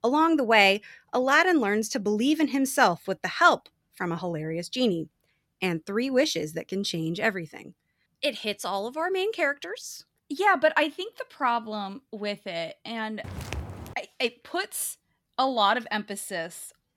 Along the way, Aladdin learns to believe in himself with the help from a hilarious genie. And three wishes that can change everything. It hits all of our main characters. Yeah, but I think the problem with it, and it puts a lot of emphasis